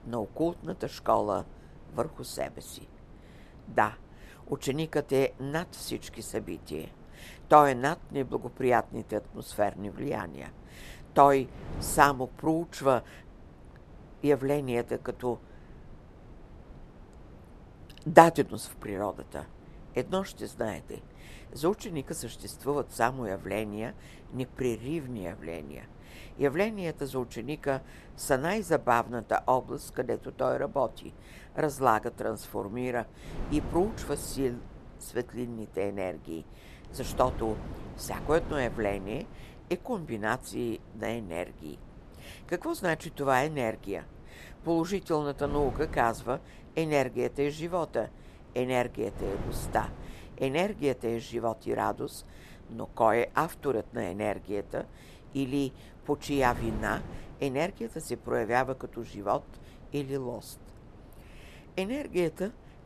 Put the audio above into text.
на окултната школа върху себе си? Да, ученикът е над всички събития. Той е над неблагоприятните атмосферни влияния. Той само проучва явленията като датеност в природата. Едно ще знаете. За ученика съществуват само явления, непреривни явления. Явленията за ученика са най-забавната област, където той работи, разлага, трансформира и проучва сил светлинните енергии, защото всяко едно явление е комбинации на енергии. Какво значи това енергия? Положителната наука казва, енергията е живота. Енергията е лоста, енергията е живот и радост, но кой е авторът на енергията, или по чия вина енергията се проявява като живот или лост? Енергията